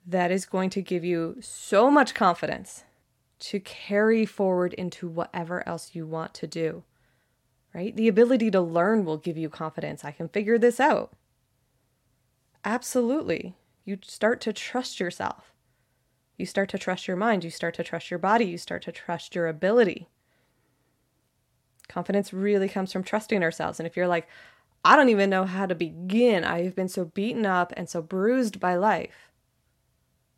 That is going to give you so much confidence to carry forward into whatever else you want to do, right? The ability to learn will give you confidence. I can figure this out. Absolutely. You start to trust yourself. You start to trust your mind. You start to trust your body. You start to trust your ability. Confidence really comes from trusting ourselves. And if you're like, I don't even know how to begin, I have been so beaten up and so bruised by life.